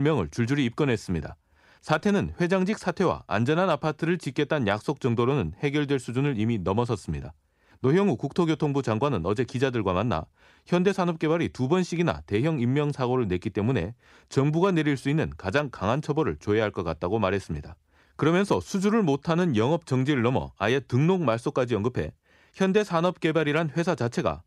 10명을 줄줄이 입건했습니다. 사태는 회장직 사퇴와 안전한 아파트를 짓겠다는 약속 정도로는 해결될 수준을 이미 넘어섰습니다. 노형우 국토교통부 장관은 어제 기자들과 만나 현대산업개발이 두 번씩이나 대형인명사고를 냈기 때문에 정부가 내릴 수 있는 가장 강한 처벌을 줘야 할것 같다고 말했습니다. 그러면서 수주를 못하는 영업정지를 넘어 아예 등록 말소까지 언급해 현대산업개발이란 회사 자체가